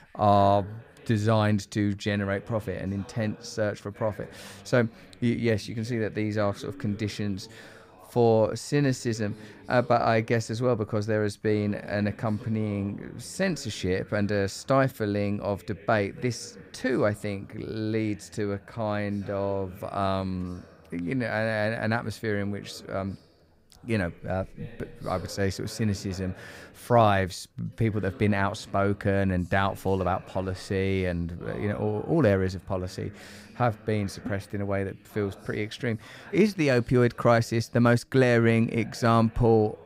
are designed to generate profit, an intense search for profit. So, yes, you can see that these are sort of conditions for cynicism. Uh, but I guess as well, because there has been an accompanying censorship and a stifling of debate, this too, I think, leads to a kind of. Um, you know, an atmosphere in which, um, you know, uh, I would say sort of cynicism thrives. People that have been outspoken and doubtful about policy and, you know, all, all areas of policy have been suppressed in a way that feels pretty extreme. Is the opioid crisis the most glaring example